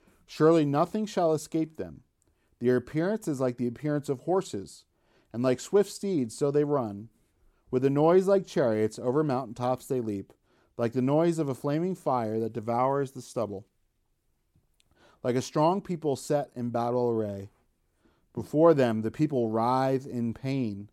Surely nothing shall escape them. Their appearance is like the appearance of horses, and like swift steeds, so they run. With a noise like chariots, over mountaintops they leap, like the noise of a flaming fire that devours the stubble. Like a strong people set in battle array. Before them, the people writhe in pain.